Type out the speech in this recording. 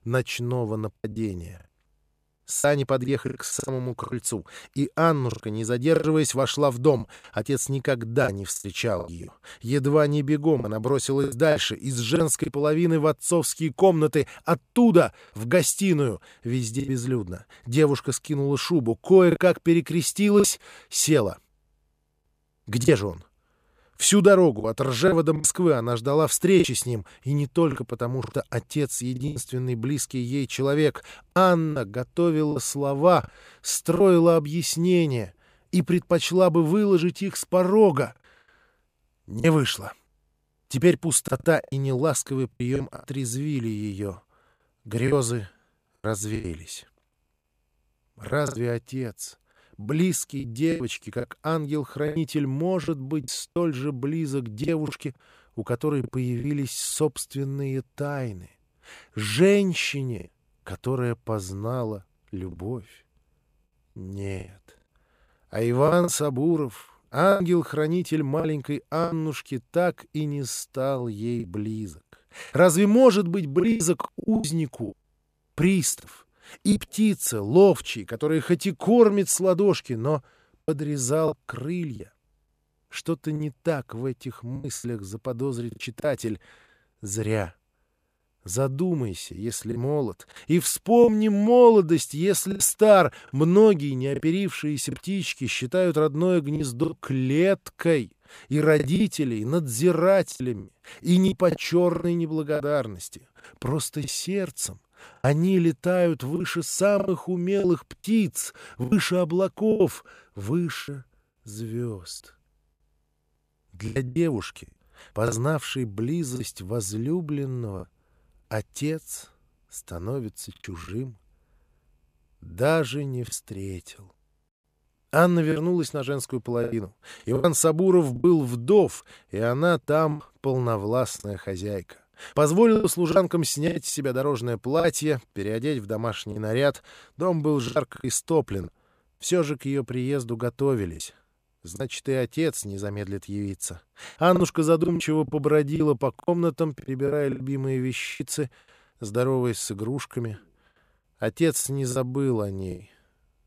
ночного нападения. Сани подъехали к самому крыльцу, и Аннушка, не задерживаясь, вошла в дом. Отец никогда не встречал ее. Едва не бегом она бросилась дальше, из женской половины в отцовские комнаты, оттуда, в гостиную. Везде безлюдно. Девушка скинула шубу, кое-как перекрестилась, села. «Где же он?» Всю дорогу от Ржева до Москвы она ждала встречи с ним, и не только потому, что отец — единственный близкий ей человек. Анна готовила слова, строила объяснения и предпочла бы выложить их с порога. Не вышло. Теперь пустота и неласковый прием отрезвили ее. Грезы развеялись. «Разве отец?» близкий девочке, как ангел-хранитель, может быть столь же близок девушке, у которой появились собственные тайны, женщине, которая познала любовь. Нет. А Иван Сабуров, ангел-хранитель маленькой Аннушки, так и не стал ей близок. Разве может быть близок узнику пристав? И птица, ловчий, который хоть и кормит с ладошки, но подрезал крылья. Что-то не так в этих мыслях заподозрит читатель. Зря. Задумайся, если молод, и вспомни молодость, если стар. Многие неоперившиеся птички считают родное гнездо клеткой и родителей надзирателями, и не по черной неблагодарности, просто сердцем, они летают выше самых умелых птиц, выше облаков, выше звезд. Для девушки, познавшей близость возлюбленного, отец становится чужим, даже не встретил. Анна вернулась на женскую половину. Иван Сабуров был вдов, и она там полновластная хозяйка. Позволила служанкам снять с себя дорожное платье, переодеть в домашний наряд. Дом был жарко и стоплен. Все же к ее приезду готовились. Значит, и отец не замедлит явиться. Аннушка задумчиво побродила по комнатам, перебирая любимые вещицы, здороваясь с игрушками. Отец не забыл о ней».